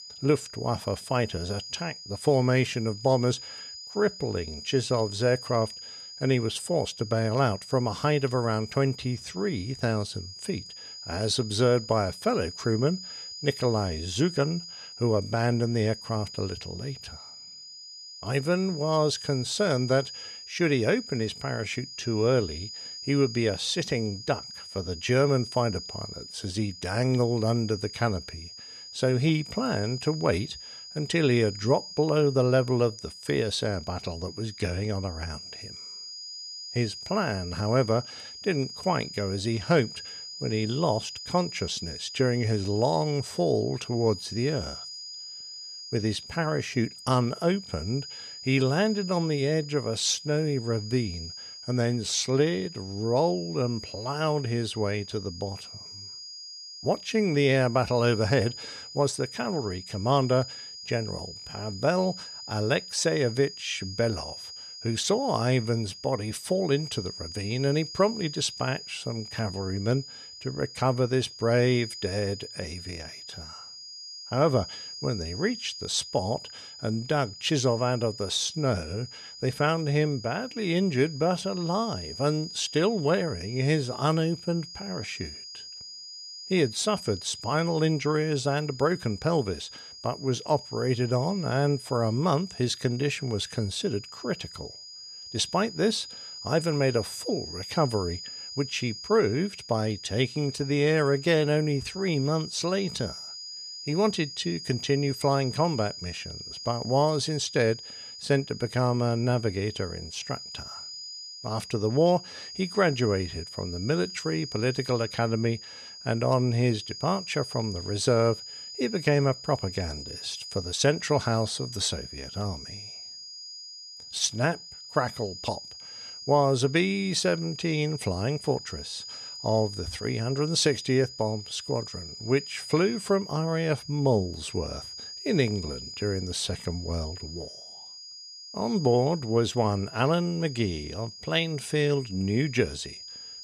Luftwaffe fighters attacked the formation of bombers, crippling Chisov's aircraft. And he was forced to bail out from a height of around 23,000 feet, as observed by a fellow crewman, Nikolai Zugin, who abandoned the aircraft a little later. Ivan was concerned that, should he open his parachute too early, he would be a sitting duck for the German fighter pilots as he dangled under the canopy, so he planned to wait until he had dropped below the level of the fierce air battle that was going on around him. His plan, however, didn't quite go as he hoped when he lost consciousness during his long fall towards the earth. With his parachute unopened, he landed on the edge of a snowy ravine and then slid, rolled, and ploughed his way to the bottom. Watching the air battle overhead was the cavalry commander, General Pavel Alexeyevich Belov. Who saw Ivan's body fall into the ravine, and he promptly dispatched some cavalrymen to recover this brave dead aviator. However, when they reached the spot and dug Chisov out of the snow, they found him badly injured but alive and still wearing his unopened parachute. He had suffered spinal injuries and a broken pelvis, but was operated on, and for a month his condition was considered critical. Despite this, Ivan made a full recovery, which he proved by taking to the air again only three months later. He wanted to continue flying combat missions, but was instead sent to become a navigator instructor. After the war, he graduated from the Military Political Academy, and on his departure from the reserve, he became a propagandist for the Central House of the Soviet Army. Snap Crackle Pop was a B-17 flying fortress of the 360th Bomb Squadron, which flew from RAF Molesworth in England during the Second World War. On board was one Alan McGee of Plainfield, New Jersey,